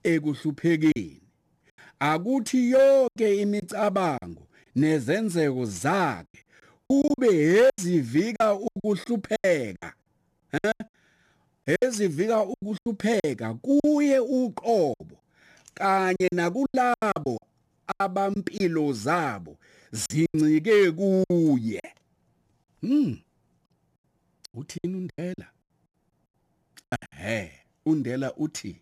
ekuhluphekini akuthi yonke imicabango nezenzeko zakhe kube yezivika ukuhlupheka he ezivika ukuhlupheka kuye uQobo kanye nakulabo abampilo zabo zincike kuye Hmm uThini undela ehe undela uthi